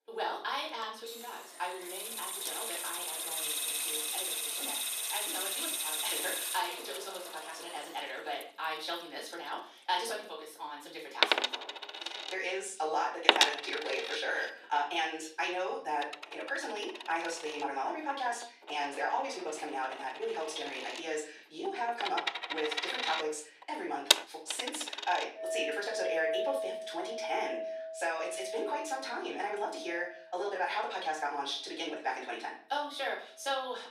Well, I am switching jobs. I will remain at the journal, but I am going into an editor position. And as you know, as you as are an editor, uh, you could certainly still host a podcast in it as an editor, but. I'm shelving this for now uh, just so I can focus on some different tasks going forward. There is a lot that gets added to your plate for sure. Uh, and I know that, you know, personally, I host the Modern Law Library podcast, and there are always new books coming out, and that really helps generate ideas. You have come up with different topics every month f- since. Uh, let's see your first episode aired april 5th 2010 so it's it's been quite some time and i would love to hear a little bit about how the podcast got launched to begin with back in 2010 oh sure so